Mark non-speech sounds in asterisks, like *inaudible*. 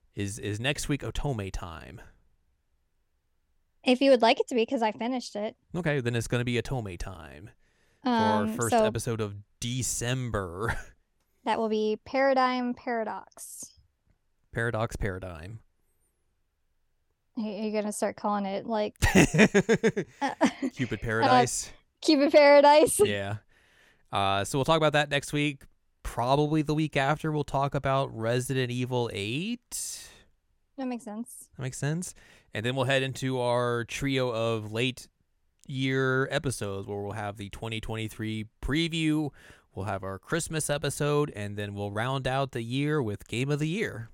is is next week Otome time. If you would like it to be, because I finished it. Okay, then it's gonna be Otome time. For um, our first so episode of December. That will be paradigm paradox. Paradox paradigm. You're going to start calling it like *laughs* *laughs* Cupid Paradise. Uh, Cupid Paradise. *laughs* yeah. Uh, so we'll talk about that next week. Probably the week after, we'll talk about Resident Evil 8. That makes sense. That makes sense. And then we'll head into our trio of late year episodes where we'll have the 2023 preview, we'll have our Christmas episode, and then we'll round out the year with Game of the Year.